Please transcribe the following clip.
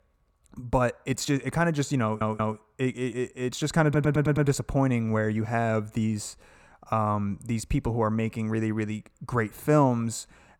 But it's just it kind of just you know it, it, it's just kind of disappointing where you have these, um, these people who are making really really great films.